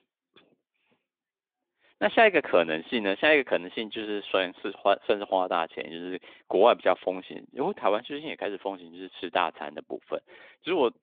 。那下一个可能性呢？下一个可能性就是算是花算是花大钱，就是国外比较风行，因为台湾最近也开始风行，就是吃大餐的部分。其实我